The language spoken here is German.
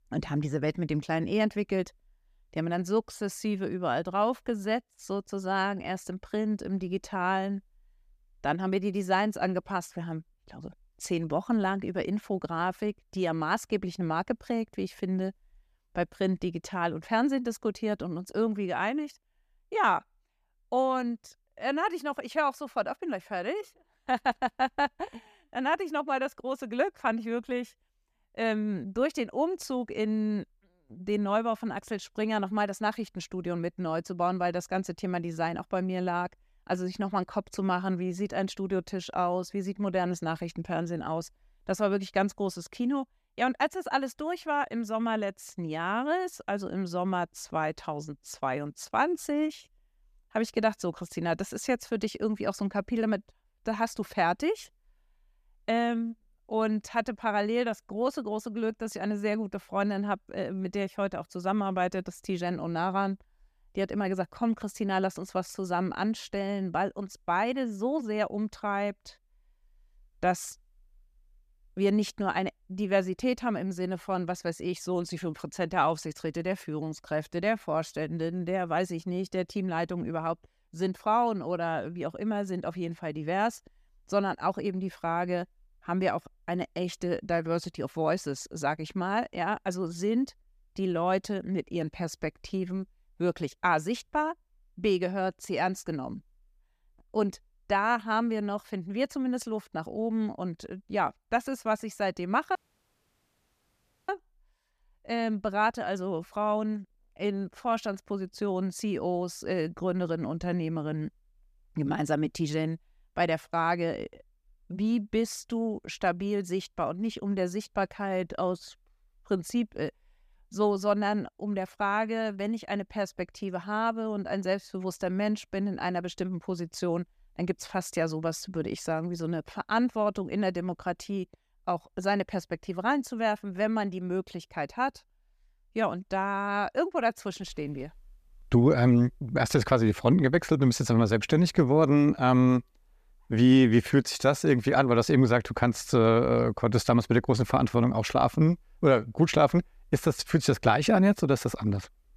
und haben diese Welt mit dem kleinen E entwickelt. Die haben wir dann sukzessive überall drauf gesetzt, sozusagen erst im Print, im Digitalen. Dann haben wir die Designs angepasst. Wir haben ich glaube, so zehn Wochen lang über Infografik, die ja maßgeblich eine Marke prägt, wie ich finde, bei Print, Digital und Fernsehen diskutiert und uns irgendwie geeinigt. Ja, und dann hatte ich noch, ich höre auch sofort auf, bin gleich fertig. dann hatte ich noch mal das große Glück, fand ich wirklich, ähm, durch den Umzug in, den Neubau von Axel Springer, nochmal das Nachrichtenstudio mit neu zu bauen, weil das ganze Thema Design auch bei mir lag. Also sich nochmal einen Kopf zu machen, wie sieht ein Studiotisch aus, wie sieht modernes Nachrichtenfernsehen aus. Das war wirklich ganz großes Kino. Ja, und als das alles durch war im Sommer letzten Jahres, also im Sommer 2022, habe ich gedacht, so Christina, das ist jetzt für dich irgendwie auch so ein Kapitel, damit, da hast du fertig. Ähm und hatte parallel das große große Glück, dass ich eine sehr gute Freundin habe, äh, mit der ich heute auch zusammenarbeite, das Tijen Onaran. Die hat immer gesagt: Komm, Christina, lass uns was zusammen anstellen, weil uns beide so sehr umtreibt, dass wir nicht nur eine Diversität haben im Sinne von was weiß ich, so und so Prozent der Aufsichtsräte, der Führungskräfte, der Vorständen, der weiß ich nicht, der Teamleitung überhaupt sind Frauen oder wie auch immer sind auf jeden Fall divers, sondern auch eben die Frage. Haben wir auch eine echte Diversity of Voices, sage ich mal? Ja, also sind die Leute mit ihren Perspektiven wirklich A sichtbar, B gehört sie ernst genommen? Und da haben wir noch, finden wir zumindest, Luft nach oben. Und ja, das ist, was ich seitdem mache. Ähm, berate also Frauen in Vorstandspositionen, CEOs, äh, Gründerinnen, Unternehmerinnen, gemeinsam mit Tijen bei der Frage, wie bist du stabil sichtbar? Und nicht um der Sichtbarkeit aus Prinzip, so, sondern um der Frage, wenn ich eine Perspektive habe und ein selbstbewusster Mensch bin in einer bestimmten Position, dann gibt es fast ja sowas, würde ich sagen, wie so eine Verantwortung in der Demokratie, auch seine Perspektive reinzuwerfen, wenn man die Möglichkeit hat. Ja, und da, irgendwo dazwischen stehen wir. Du ähm, hast jetzt quasi die Fronten gewechselt, du bist jetzt einfach mal selbstständig geworden. Ähm wie, wie fühlt sich das irgendwie an? Weil du hast eben gesagt, du kannst, äh, konntest damals mit der großen Verantwortung auch schlafen oder gut schlafen. Ist das, fühlt sich das Gleiche an jetzt oder ist das anders?